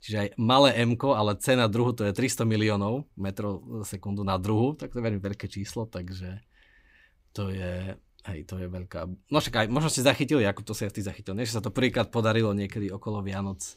čiže aj malé mko, ale C na druhu to je 300 miliónov metrov za sekundu na druhu, tak to je veľmi veľké číslo, takže to je, hej, to je veľká, no však aj možno ste zachytil, ako to si aj ty zachytil, Že sa to prvýkrát podarilo niekedy okolo Vianoc,